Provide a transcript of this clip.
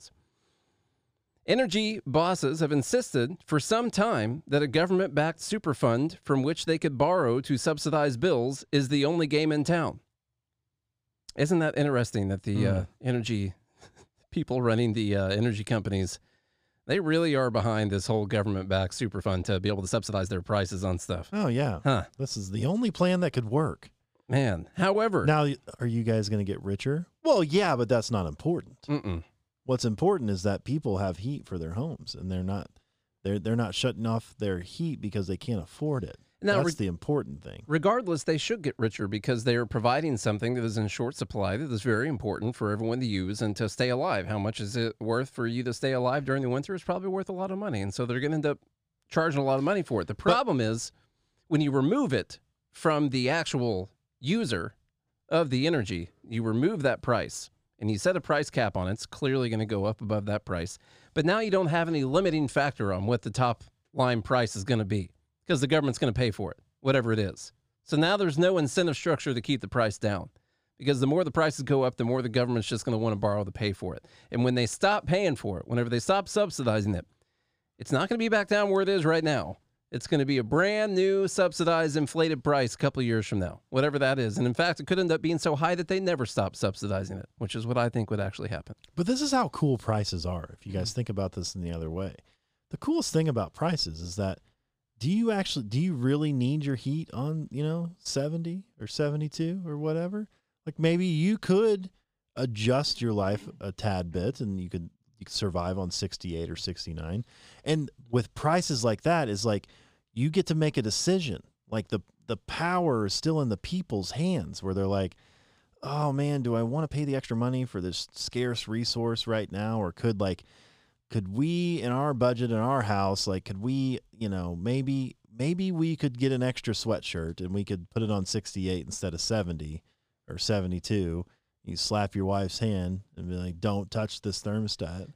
Energy bosses have insisted for some time that a government backed super fund from which they could borrow to subsidize bills is the only game in town. Isn't that interesting that the mm. uh, energy people running the uh, energy companies? They really are behind this whole government-backed super fund to be able to subsidize their prices on stuff. Oh yeah, huh? This is the only plan that could work, man. However, now are you guys gonna get richer? Well, yeah, but that's not important. Mm-mm. What's important is that people have heat for their homes, and they're not they're they're not shutting off their heat because they can't afford it. Now, That's the important thing. Regardless, they should get richer because they are providing something that is in short supply that is very important for everyone to use and to stay alive. How much is it worth for you to stay alive during the winter? It's probably worth a lot of money. And so they're going to end up charging a lot of money for it. The problem but is when you remove it from the actual user of the energy, you remove that price and you set a price cap on it, it's clearly going to go up above that price. But now you don't have any limiting factor on what the top line price is going to be. Because the government's going to pay for it, whatever it is. So now there's no incentive structure to keep the price down, because the more the prices go up, the more the government's just going to want to borrow to pay for it. And when they stop paying for it, whenever they stop subsidizing it, it's not going to be back down where it is right now. It's going to be a brand new subsidized, inflated price a couple of years from now, whatever that is. And in fact, it could end up being so high that they never stop subsidizing it, which is what I think would actually happen. But this is how cool prices are. If you guys think about this in the other way, the coolest thing about prices is that. Do you actually do you really need your heat on you know seventy or seventy two or whatever? Like maybe you could adjust your life a tad bit and you could, you could survive on sixty eight or sixty nine And with prices like that is like you get to make a decision like the the power is still in the people's hands where they're like, oh man, do I want to pay the extra money for this scarce resource right now or could like, could we in our budget in our house like could we you know maybe maybe we could get an extra sweatshirt and we could put it on 68 instead of 70 or 72 you slap your wife's hand and be like don't touch this thermostat